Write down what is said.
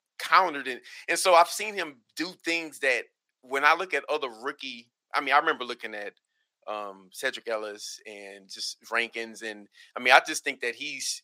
countered it. And so I've seen him do things that when I look at other rookie, I mean, I remember looking at, um, Cedric Ellis and just Rankins and I mean I just think that